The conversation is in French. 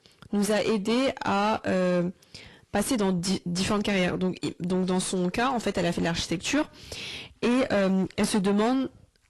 nous a aidés à euh, passer dans di- différentes carrières. Donc, donc dans son cas, en fait, elle a fait de l'architecture et euh, elle se demande